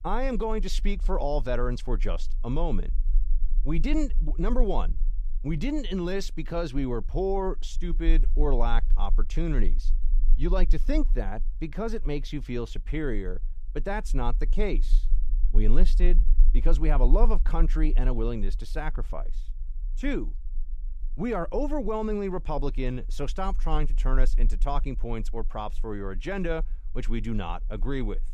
I am going to speak for all veterans for just a moment. We didn't number 1. We didn't enlist because we were poor, stupid, or lacked opportunities. You like to think that because it makes you feel superior, but that's not the case. We enlisted because we have a love of country and a willingness to sacrifice. 2. We are overwhelmingly republican, so stop trying to turn us into talking points or props for your agenda which we do not agree with.